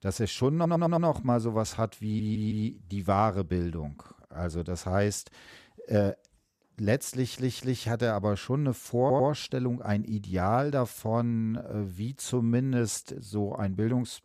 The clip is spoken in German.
dass er schon noch mal sowas hat wie die wahre bildung also das heißt äh, Letztlich hat er aber schon eine Vorstellung, ein Ideal davon, wie zumindest so ein